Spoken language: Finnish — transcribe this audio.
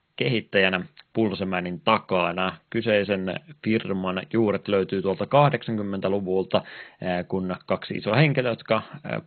kehittäjänä Pulsemanin takana. Kyseisen firman juuret löytyy tuolta 80-luvulta, kun kaksi isoa henkilöä, jotka